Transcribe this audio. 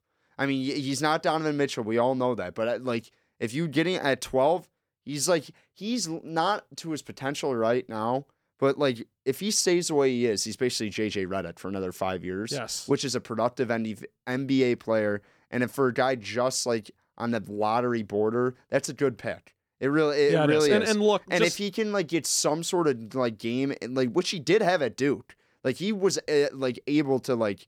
i mean he's not donovan mitchell we all know that but at, like if you're getting at 12 he's like he's not to his potential right now but like, if he stays the way he is, he's basically JJ Reddit for another five years. Yes, which is a productive NBA player. And if for a guy just like on the lottery border, that's a good pick. It really, it yeah, really it is. is. And, and look, and just... if he can like get some sort of like game, and like which he did have at Duke, like he was a, like able to like